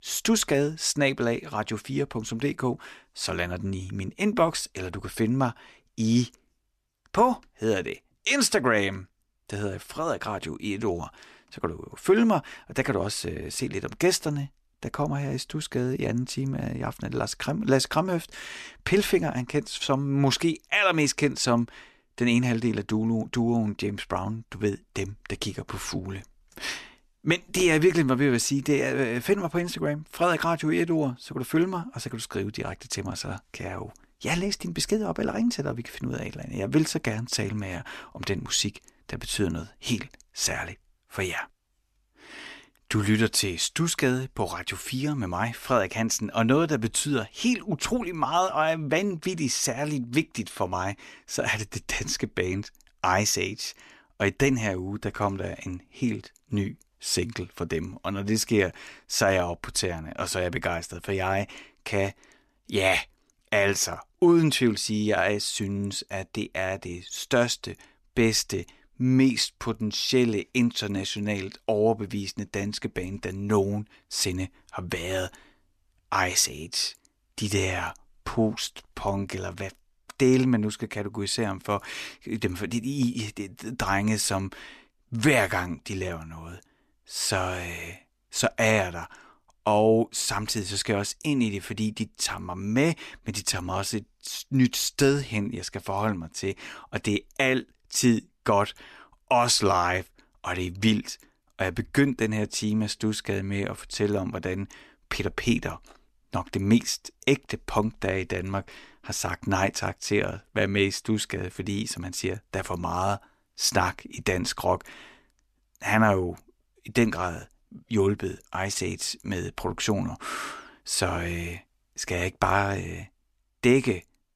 stusgade-radio4.dk, så lander den i min inbox, eller du kan finde mig i på, det, Instagram. Det hedder Frederik Radio i et ord. Så kan du jo følge mig, og der kan du også øh, se lidt om gæsterne, der kommer her i Stusgade i anden time af i aftenen, eller Lars Kramhøft. Krem, pilfinger er en kendt, som måske allermest kendt, som den ene halvdel af duo, duoen James Brown. Du ved, dem, der kigger på fugle. Men det er virkelig, hvad vi vil sige. Det er, find mig på Instagram, fredaggradio, et ord, så kan du følge mig, og så kan du skrive direkte til mig, så kan jeg jo ja, læse din beskeder op, eller ringe til dig, og vi kan finde ud af et eller andet. Jeg vil så gerne tale med jer om den musik, der betyder noget helt særligt for jer. Du lytter til stuskade på Radio 4 med mig, Frederik Hansen, og noget, der betyder helt utrolig meget og er vanvittigt særligt vigtigt for mig, så er det det danske band Ice Age. Og i den her uge, der kom der en helt ny single for dem. Og når det sker, så er jeg op på tæerne, og så er jeg begejstret, for jeg kan, ja, altså, uden tvivl sige, at jeg synes, at det er det største, bedste, mest potentielle, internationalt overbevisende danske band, der nogensinde har været Ice Age. De der post eller hvad dele man nu skal kategorisere for dem for, dem fordi de er de, de, de, de drenge, som hver gang de laver noget, så, så er jeg der. Og samtidig så skal jeg også ind i det, fordi de tager mig med, men de tager mig også et nyt sted hen, jeg skal forholde mig til. Og det er altid, Godt, også live, og det er vildt, og jeg begyndt den her time af Stusgade med at fortælle om, hvordan Peter Peter, nok det mest ægte punk, der er i Danmark, har sagt nej tak til at være med i Stusgade, fordi, som man siger, der er for meget snak i dansk rock. Han har jo i den grad hjulpet Ice Age med produktioner, så øh, skal jeg ikke bare øh, dække,